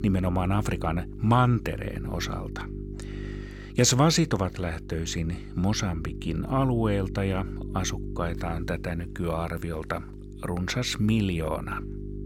nimenomaan Afrikan mantereen osalta. Ja Svasit ovat lähtöisin Mosambikin alueelta ja asukkaita on tätä nykyarviolta runsas miljoona